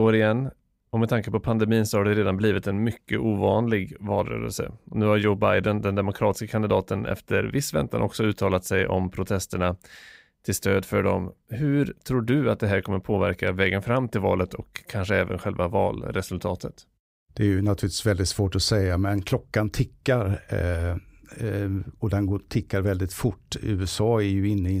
år igen och med tanke på pandemin så har det redan blivit en mycket ovanlig valrörelse. Och nu har Joe Biden, den demokratiska kandidaten, efter viss väntan också uttalat sig om protesterna till stöd för dem. Hur tror du att det här kommer påverka vägen fram till valet och kanske även själva valresultatet? Det är ju naturligtvis väldigt svårt att säga, men klockan tickar eh, eh, och den tickar väldigt fort. USA är ju inne i